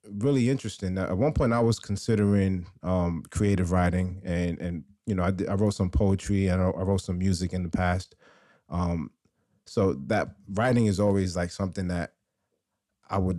really interesting. Now, at one point I was considering, um, creative writing and, and, you know, I, I wrote some poetry and I wrote some music in the past. Um, so that writing is always like something that I